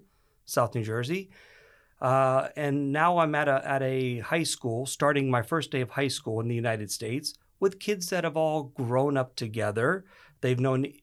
South New Jersey, uh, and now I'm at a, at a high school, starting my first day of high school in the United States. With kids that have all grown up together. They've known